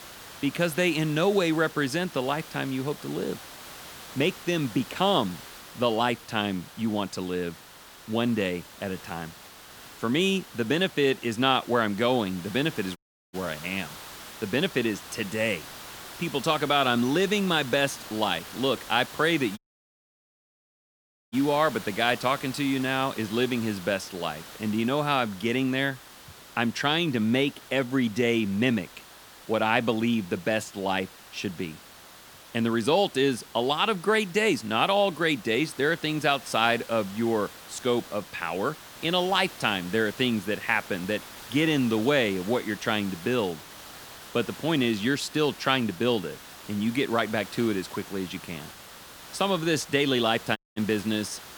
Because they in no way represent the lifetime you hope to live. Make them become the lifetime you want to live one day at a time. For me, the benefit is not where I'm going. The benefit is where I am. The benefit is today. People talk about I'm living my best life. Look, I pray that you are, but the guy talking to you now is living his best life. And do you know how I'm getting there? I'm trying to make every day mimic what I believe the best life should be. And the result is a lot of great days. Not all great days. There are things outside of your scope of power. In a lifetime, there are things that happen that get in the way of what you're trying to build. But the point is you're still trying to build it and you get right back to it as quickly as you can. Some of this daily lifetime business